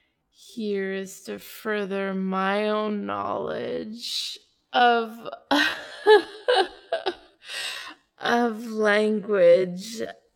here is to further my own knowledge of of language